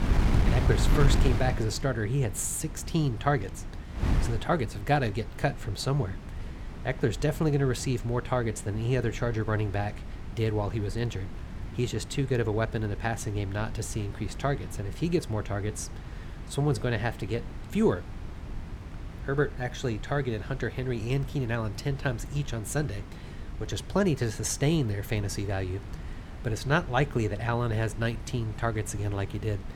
In Eckler's first came back as a starter, he had 16 targets. So the targets have got to get cut from somewhere. Eckler's definitely going to receive more targets than any other Charger running back did while he was injured. He's just too good of a weapon in the passing game not to see increased targets. And if he gets more targets, someone's going to have to get fewer. Herbert actually targeted Hunter Henry and Keenan Allen 10 times each on Sunday, which is plenty to sustain their fantasy value. But it's not likely that Allen has 19 targets again like he did